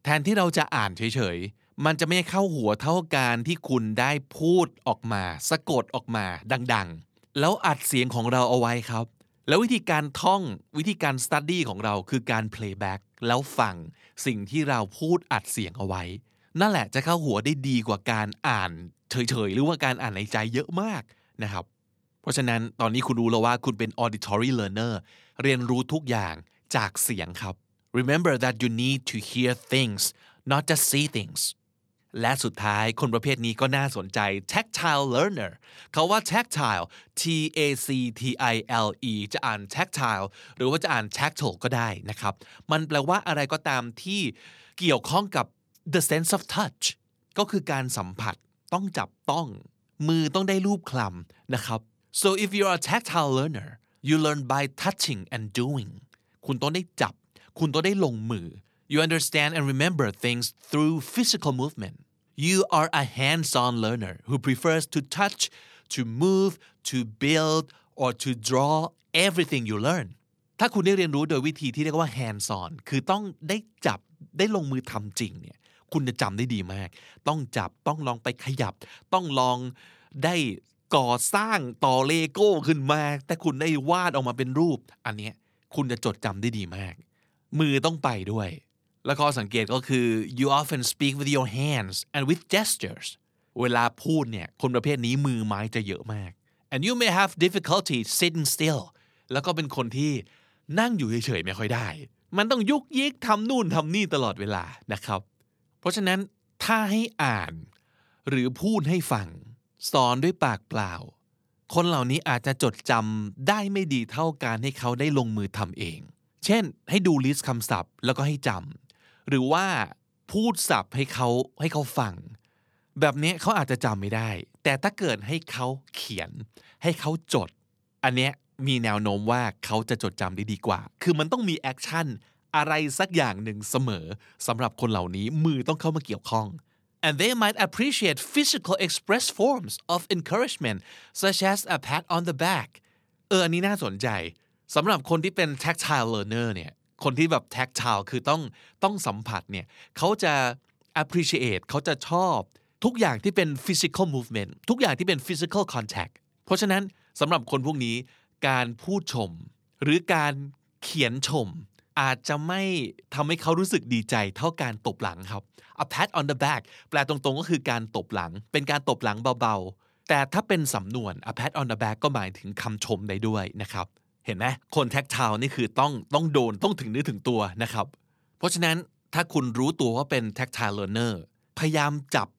แทนที่เราจะอ่านเฉยมันจะไม่เข้าหัวเท่าการที่คุณได้พูดออกมาสะกดออกมาดังๆแล้วอัดเสียงของเราเอาไว้ครับแล้ววิธีการท่องวิธีการสตัดดี้ของเราคือการเพลย์แบ็กแล้วฟังสิ่งที่เราพูดอัดเสียงเอาไว้นั่นแหละจะเข้าหัวได้ดีกว่าการอ่านเฉยๆหรือว่าการอ่านในใจเยอะมากนะครับเพราะฉะนั้นตอนนี้คุณรู้แล้วว่าคุณเป็นออดิทอเร e r เรียนรู้ทุกอย่างจากเสียงครับ remember that you need to hear things not just see things และสุดท้ายคนประเภทนี้ก็น่าสนใจ tactile learner เขาว่า tactile t a c t i l e จะอ่าน tactile หรือว่าจะอ่าน tactile ก็ได้นะครับมันแปลว,ว่าอะไรก็ตามที่เกี่ยวข้องกับ the sense of touch ก็คือการสัมผัสต้ตองจับต้องมือต้องได้รูปคลำนะครับ so if you are a tactile learner you learn by touching and doing คุณต้องได้จับคุณต้องได้ลงมือ you understand and remember things through physical movement You are a hands-on learner who prefers to touch, to move, to build or to draw everything you learn. ถ้าคุณได้เรียนรู้โดยวิธีที่เรียกว่า hands-on คือต้องได้จับได้ลงมือทำจริงเนี่ยคุณจะจำได้ดีมากต้องจับต้องลองไปขยับต้องลองได้ก่อสร้างต่อเลโก้ขึ้นมาแต่คุณได้วาดออกมาเป็นรูปอันนี้คุณจะจดจำได้ดีมากมือต้องไปด้วยแล้วก็สังเกตก็คือ you often speak with your hands and with gestures เวลาพูดเนี่ยคนประเภทนี้มือไม้จะเยอะมาก and you may have difficulty sitting still แล้วก็เป็นคนที่นั่งอยู่เฉยๆไม่ค่อยได้มันต้องยุกยิกทำนูน่นทำนี่ตลอดเวลานะครับเพราะฉะนั้นถ้าให้อ่านหรือพูดให้ฟังสอนด้วยปากเปล่าคนเหล่านี้อาจจะจดจำได้ไม่ดีเท่าการให้เขาได้ลงมือทำเองเช่นให้ดูลิสต์คำศัพท์แล้วก็ให้จำหรือว่าพูดสับให้เขาให้เขาฟังแบบนี้เขาอาจจะจำไม่ได้แต่ถ้าเกิดให้เขาเขียนให้เขาจดอันเนี้ยมีแนวโน้มว่าเขาจะจดจำได้ดีกว่าคือมันต้องมีแอคชั่นอะไรสักอย่างหนึ่งเสมอสำหรับคนเหล่านี้มือต้องเข้ามาเกี่ยวข้อง and they might appreciate physical express forms of encouragement such as a pat on the back เอออันนี้น่าสนใจสำหรับคนที่เป็น tactile learner เนี่ยคนที่แบบแท็กชาวคือต้องต้องสัมผัสเนี่ยเขาจะอพ e ีเ a t e เขาจะชอบทุกอย่างที่เป็น physical movement ทุกอย่างที่เป็น p h ฟิส c a อ contact เพราะฉะนั้นสำหรับคนพวกนี้การพูดชมหรือการเขียนชมอาจจะไม่ทำให้เขารู้สึกดีใจเท่าการตบหลังครับอ p a แพ n ออนเดอะแแปลตรงๆก็คือการตบหลังเป็นการตบหลังเบาๆแต่ถ้าเป็นสำนวนอ p a แพ n ออนเดอะแกก็หมายถึงคำชมได้ด้วยนะครับเห็นไหมคนแท็กชาวนี่คือต้องต้องโดนต้องถึงนึกถึงตัวนะครับเพราะฉะนั้นถ้าคุณรู้ตัวว่าเป็นแท็ก l าเลอร์พยายามจับ